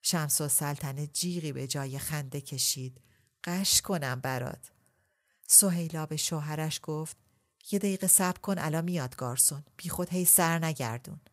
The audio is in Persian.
شمس و سلطنه جیغی به جای خنده کشید قش کنم برات سهیلا به شوهرش گفت یه دقیقه صبر کن الان میاد گارسون بی خود هی سر نگردون